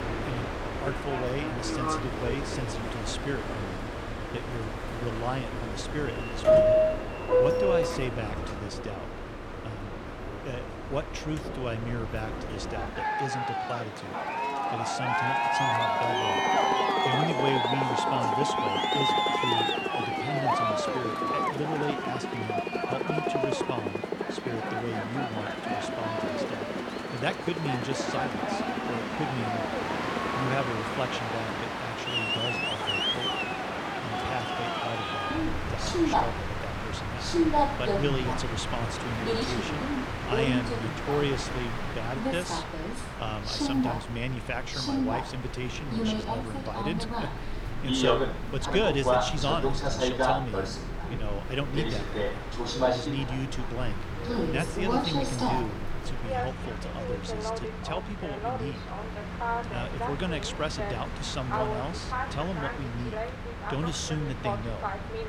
in an artful way in a sensitive way sensitive to the spirit i mean that you're reliant on the spirit in this moment what do I say back to this doubt? Um, uh, what truth do I mirror back to this doubt that isn't a platitude, that is some ta- somehow bedrock? The only way we respond this way is through a dependence on the Spirit, literally asking Him, help me to respond, Spirit, the way you want to respond to this doubt. Now, that could mean just silence, or it could mean you have a reflection back that actually does offer hope mm-hmm. and a pathway out of that. Doubt or struggle that that person has. But really, it's a response to an invitation. I am notoriously bad at this. Um, I sometimes manufacture my wife's invitation when she's never invited. and so, what's good is that she's honest and she'll tell me, you know, I don't need that right now. I just need you to blank. And that's the other thing we can do to be helpful to others is to tell people what we need. Uh, if we're going to express a doubt to someone else, tell them what we need. Don't assume that they know.